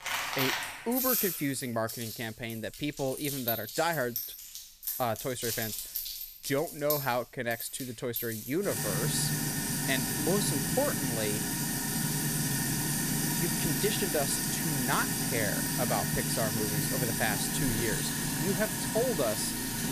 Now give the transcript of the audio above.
a. Uber confusing marketing campaign that people even that are diehard uh Toy Story fans don't know how it connects to the Toy Story universe and most importantly you've conditioned us to not care about Pixar movies over the past 2 years. You have told us,